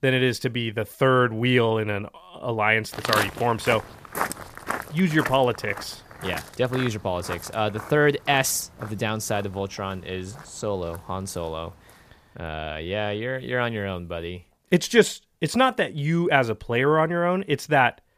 than it is to be the third wheel in an alliance that's already formed. So. Use your politics. Yeah, definitely use your politics. Uh, the third S of the downside of Voltron is Solo Han Solo. Uh, yeah, you're you're on your own, buddy. It's just it's not that you as a player are on your own. It's that